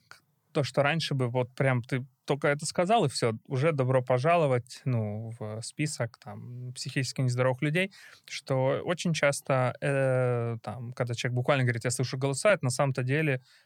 то, что раньше бы вот прям ты только это сказал, и все, уже добро пожаловать ну, в список там, психически нездоровых людей, что очень часто, э, там, когда человек буквально говорит, я слышу голоса, это на самом-то деле